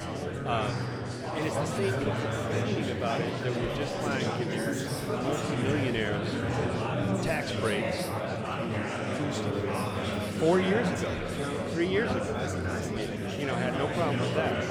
Um, and it's the same people complaining about it that were just fine giving multimillionaires tax breaks four years ago, yeah. three years ago yeah you know had no problem with like,